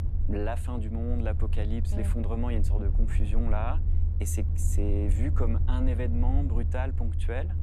la fin du monde, l'apocalypse, mmh. l'effondrement, il y a une sorte de confusion là. Et c'est, c'est vu comme un événement brutal, ponctuel.